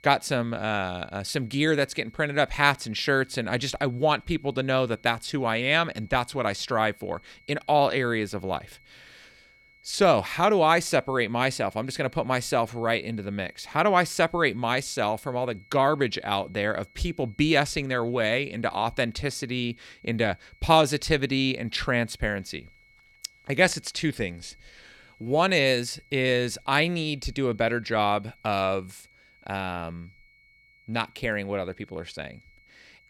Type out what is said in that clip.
got some uh, uh, some gear that's getting printed up hats and shirts and i just i want people to know that that's who i am and that's what i strive for in all areas of life so, how do I separate myself? I'm just going to put myself right into the mix. How do I separate myself from all the garbage out there of people BSing their way into authenticity, into positivity and transparency? I guess it's two things. One is is I need to do a better job of um not caring what other people are saying.